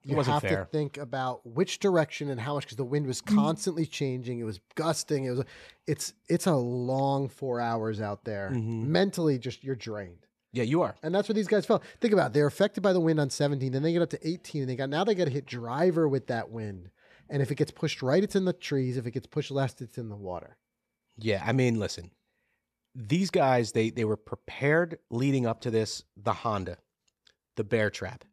you have fair. to think about which direction and how much cuz the wind was constantly changing it was gusting it was, it's, it's a long 4 hours out there mm-hmm. mentally just you're drained yeah you are and that's what these guys felt think about they're affected by the wind on 17 then they get up to 18 and they got now they got to hit driver with that wind and if it gets pushed right it's in the trees if it gets pushed left it's in the water yeah i mean listen these guys they they were prepared leading up to this the Honda the bear trap